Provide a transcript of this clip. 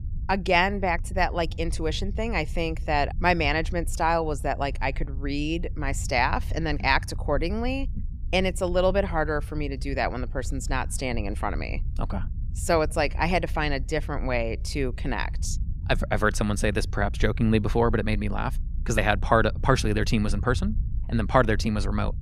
Again, back to that like intuition thing. I think that my management style was that like I could read my staff and then act accordingly. And it's a little bit harder for me to do that when the person's not standing in front of me. Okay. So it's like I had to find a different way to connect. I've I've heard someone say this perhaps jokingly before, but it made me laugh because they had part of, partially their team was in person, and then part of their team was remote.